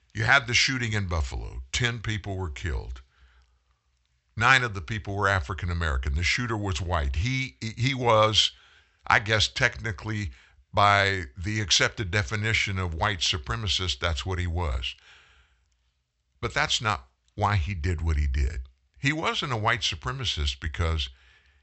you had the shooting in Buffalo. Ten people were killed. Nine of the people were African American. The shooter was white. He, he was, I guess, technically, by the accepted definition of white supremacist, that's what he was. But that's not why he did what he did. He wasn't a white supremacist because